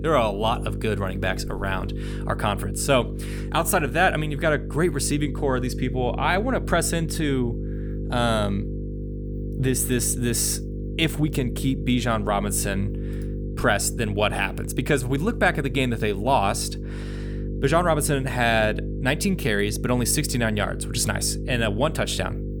There are a lot of good running backs around our conference. So, outside of that, I mean, you've got a great receiving core of these people. I want to press into um, this, this, this. If we can keep Bijan Robinson pressed, then what happens? Because if we look back at the game that they lost, Bijan Robinson had 19 carries but only 69 yards, which is nice, and a one touchdown.